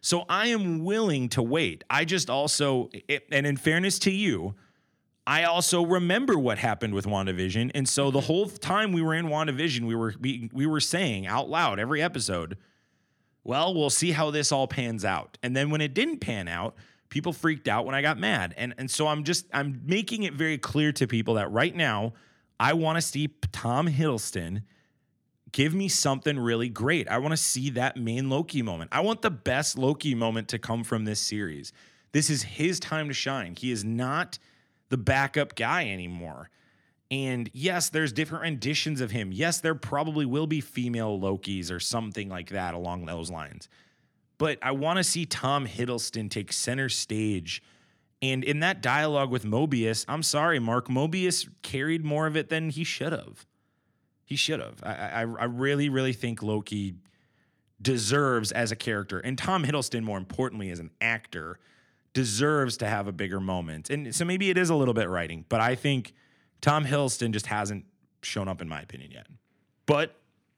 so i am willing to wait i just also it, and in fairness to you i also remember what happened with wandavision and so the whole time we were in wandavision we were we, we were saying out loud every episode well we'll see how this all pans out and then when it didn't pan out people freaked out when i got mad and, and so i'm just i'm making it very clear to people that right now i want to see tom hiddleston Give me something really great. I want to see that main Loki moment. I want the best Loki moment to come from this series. This is his time to shine. He is not the backup guy anymore. And yes, there's different renditions of him. Yes, there probably will be female Lokis or something like that along those lines. But I want to see Tom Hiddleston take center stage. And in that dialogue with Mobius, I'm sorry, Mark, Mobius carried more of it than he should have. He should have. I, I I really, really think Loki deserves as a character, and Tom Hiddleston, more importantly, as an actor, deserves to have a bigger moment. And so maybe it is a little bit writing, but I think Tom Hiddleston just hasn't shown up, in my opinion, yet. But